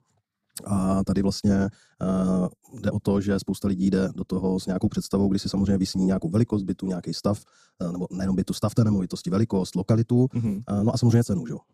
A tady vlastně uh, jde o to, že spousta lidí jde do toho s nějakou představou, kdy si samozřejmě vysní nějakou velikost bytu, nějaký stav, uh, nebo nejenom bytu, stav té nemovitosti, velikost, lokalitu, mm-hmm. uh, no a samozřejmě cenu. Že?